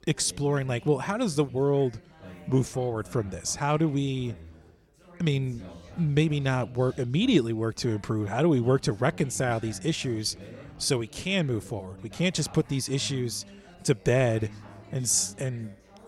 exploring like well how does the world move forward from this how do we i mean maybe not work immediately work to improve how do we work to reconcile these issues so we can move forward we can't just put these issues to bed and and